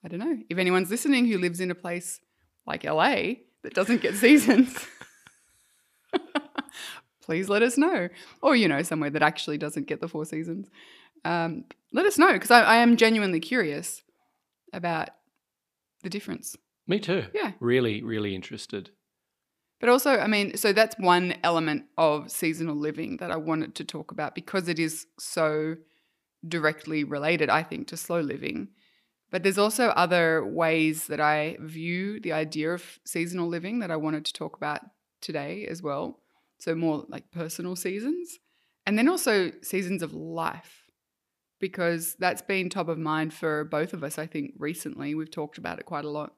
i don't know if anyone's listening who lives in a place like la that doesn't get seasons please let us know or you know somewhere that actually doesn't get the four seasons um, let us know because I, I am genuinely curious about the difference me too. Yeah. Really, really interested. But also, I mean, so that's one element of seasonal living that I wanted to talk about because it is so directly related, I think, to slow living. But there's also other ways that I view the idea of seasonal living that I wanted to talk about today as well. So, more like personal seasons and then also seasons of life because that's been top of mind for both of us, I think, recently. We've talked about it quite a lot